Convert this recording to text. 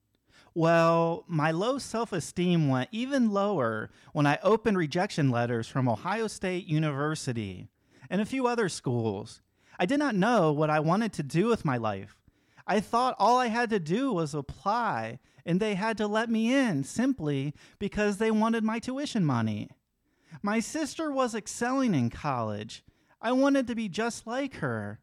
Well, my low self esteem went even lower when I opened rejection letters from Ohio State University and a few other schools. I did not know what I wanted to do with my life. I thought all I had to do was apply, and they had to let me in simply because they wanted my tuition money. My sister was excelling in college. I wanted to be just like her,